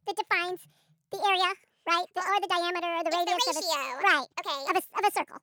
that defines the area, right? The, well, or the diameter or the it's radius. It's the ratio, of a, right? Okay, of a of a circle